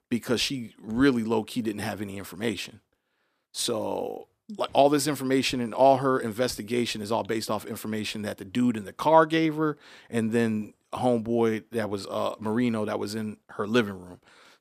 because she really low-key didn't have any information so like all this information and all her investigation is all based off information that the dude in the car gave her and then homeboy that was uh marino that was in her living room